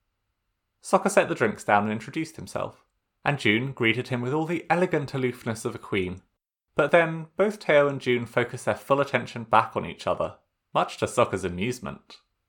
Sokka set the drinks down and introduced himself. And June greeted him with all the elegant aloofness of a queen. But then both Teo and June focused their full attention back on each other, much to Sokka's amusement.